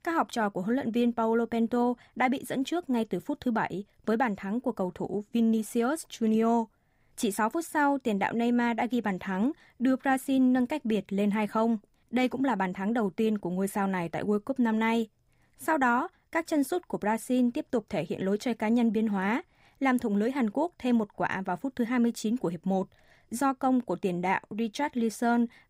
các học trò của huấn luyện viên Paulo Pinto đã bị dẫn trước ngay từ phút thứ bảy với bàn thắng của cầu thủ Vinicius Junior. Chỉ 6 phút sau, tiền đạo Neymar đã ghi bàn thắng, đưa Brazil nâng cách biệt lên 2-0. Đây cũng là bàn thắng đầu tiên của ngôi sao này tại World Cup năm nay. Sau đó, các chân sút của Brazil tiếp tục thể hiện lối chơi cá nhân biên hóa, làm thủng lưới Hàn Quốc thêm một quả vào phút thứ 29 của hiệp 1, Do công của tiền đạo Richard Leeson